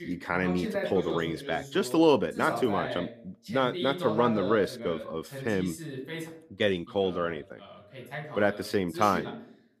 you kind of need to pull the reins back just a little bit, not too much. I'm not not to run the risk of of him getting cold or anything. But at the same time,